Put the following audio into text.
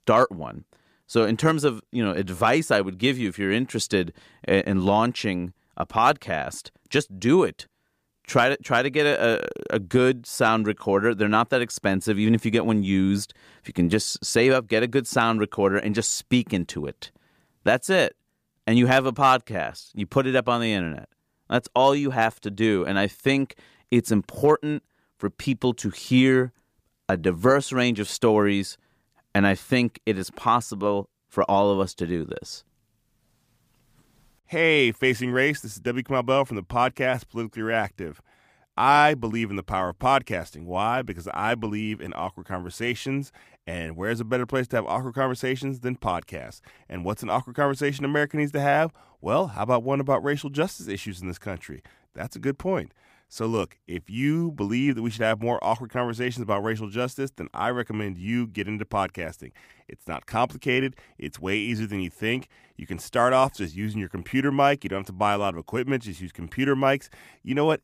one so in terms of you know advice i would give you if you're interested in, in launching a podcast just do it Try to, try to get a, a, a good sound recorder. They're not that expensive, even if you get one used. If you can just save up, get a good sound recorder, and just speak into it. That's it. And you have a podcast, you put it up on the internet. That's all you have to do. And I think it's important for people to hear a diverse range of stories. And I think it is possible for all of us to do this. Hey, facing race. This is W. Kamau Bell from the podcast Politically Reactive. I believe in the power of podcasting. Why? Because I believe in awkward conversations, and where's a better place to have awkward conversations than podcasts? And what's an awkward conversation America needs to have? Well, how about one about racial justice issues in this country? That's a good point. So, look, if you believe that we should have more awkward conversations about racial justice, then I recommend you get into podcasting. It's not complicated. It's way easier than you think. You can start off just using your computer mic. You don't have to buy a lot of equipment. Just use computer mics. You know what?